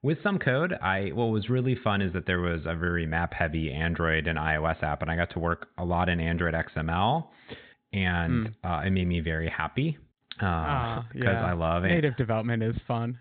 with some code i what was really fun is that there was a very map heavy android and ios app and i got to work a lot in android xml and mm. uh, it made me very happy because uh, uh, yeah. i love it native development is fun yeah.